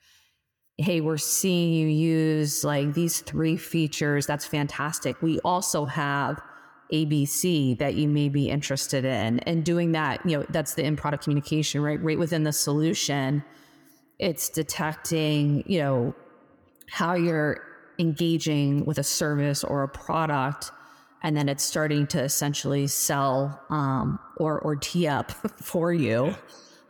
hey, we're seeing you use like these three features. That's fantastic. We also have ABC that you may be interested in. And doing that, you know, that's the in-product communication, right? Right within the solution, it's detecting, you know, how you're Engaging with a service or a product, and then it's starting to essentially sell um, or or tee up for you